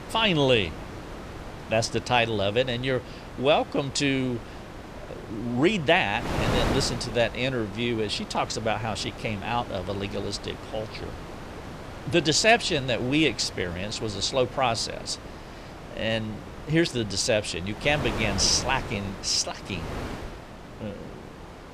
finally that's the title of it and you're welcome to Read that and then listen to that interview as she talks about how she came out of a legalistic culture. The deception that we experienced was a slow process. And here's the deception you can begin slacking, slacking, uh,